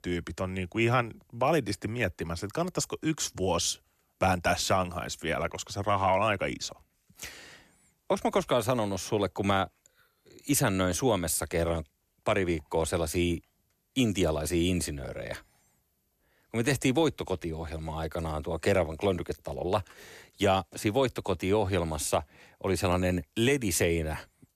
tyypit on niinku ihan validisti miettimässä, että kannattaisiko yksi vuosi vääntää Shanghais vielä, koska se raha on aika iso. Oks mä koskaan sanonut sulle, kun mä isännöin Suomessa kerran pari viikkoa sellaisia intialaisia insinöörejä. Kun me tehtiin voittokotiohjelmaa aikanaan tuo Keravan talolla, ja siinä voittokotiohjelmassa oli sellainen lediseinä,